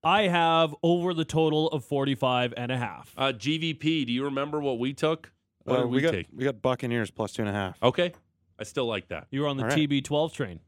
I have over the total of 45 and a half. Uh, GVP, do you remember what we took? What uh, did we, we got, take? We got Buccaneers plus two and a half. Okay. I still like that. You were on the All TB12 train.